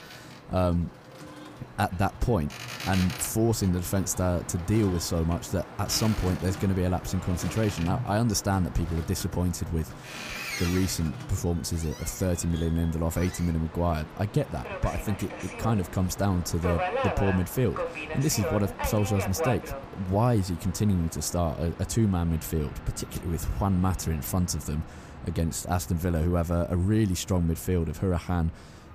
at that point, and forcing the defence to, to deal with so much that at some point there's going to be a lapse in concentration. Now, I understand that people are disappointed with the recent performances of thirty million Lindelof, eighty million Maguire. I get that, but I think it, it kind of comes down to the the poor midfield. And this is one of Solskjaer's mistakes. Why is he continuing to start a, a two man midfield, particularly with Juan Mata in front of them against Aston Villa, who have a, a really strong midfield of Hurahan,